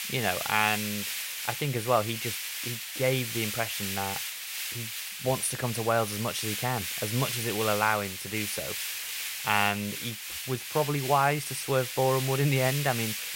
you know. And I think as well, he just he gave the impression that he wants to come to Wales as much as he can, as much as it will allow him to do so. And he was probably wise to swerve Boreham Wood in the end. I mean,